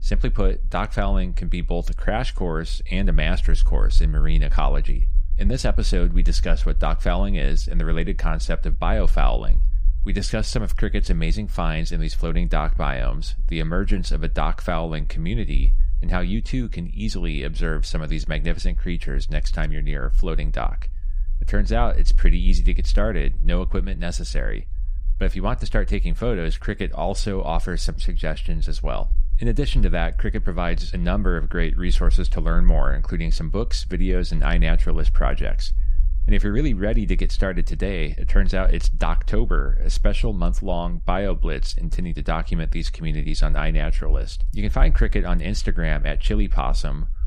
Simply put, dock fouling can be both a crash course and a master's course in marine ecology. In this episode, we discuss what dock fouling is and the related concept of biofouling. We discuss some of Cricket's amazing finds in these floating dock biomes, the emergence of a dock fouling community, and how you too can easily observe some of these magnificent creatures next time you're near a floating dock it turns out it's pretty easy to get started no equipment necessary but if you want to start taking photos cricket also offers some suggestions as well in addition to that cricket provides a number of great resources to learn more including some books videos and inaturalist projects and if you're really ready to get started today it turns out it's October, a special month-long bioblitz intending to document these communities on inaturalist you can find cricket on instagram at chili possum